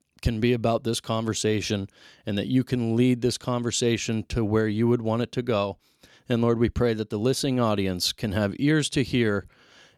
can be about this conversation and that you can lead this conversation to where you would want it to go. And Lord, we pray that the listening audience can have ears to hear